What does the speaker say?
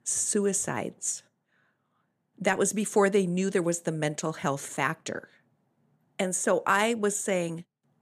suicides. That was before they knew there was the mental health factor. And so I was saying,